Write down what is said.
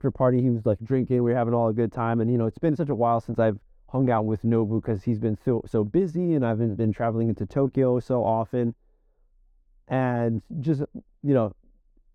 party, he was like drinking. We we're having all a good time. And, you know, it's been such a while since I've hung out with Nobu because he's been so, so busy and I've been, been traveling into Tokyo so often. And just, you know.